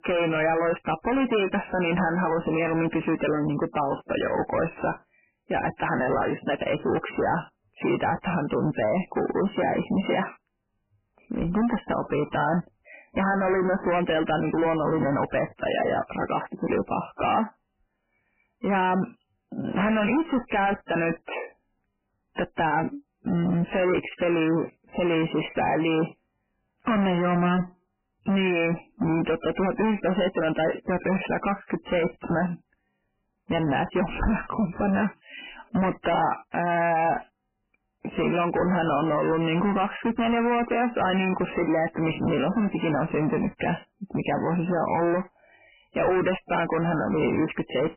keinoja loistaa politiikassa, niin hän halusi mieluummin pysytellä niin kuin taustajoukoissa. Ja että hänellä on just näitä etuuksia, siitä, että hän tuntee kuuluisia ihmisiä, niin kuin tässä opitaan. Ja hän oli myös luonteeltaan niin kuin luonnollinen opettaja ja rakasti tylypahkaa. Ja hän on itse käyttänyt tätä Felix Feli, Felisistä, eli onnen juomaa. Niin, niin totta, 1907 tai 1927. Jännä, että jompana kumpana. Mutta ää silloin, kun hän on ollut niin kuin 24-vuotias. sai, että milloin se nyt ikinä on syntynytkään. Että mikä vuosi se on ollut. Ja uudestaan, kun hän oli